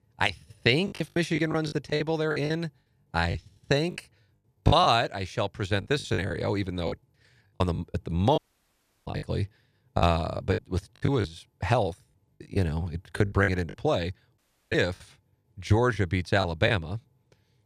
I think if Michigan runs the table, they're in. I think, but I shall present this scenario, even though it on the, at the moment unlikely. Uh, but with Tua's health, you know, it could bring it into play. if Georgia beats Alabama?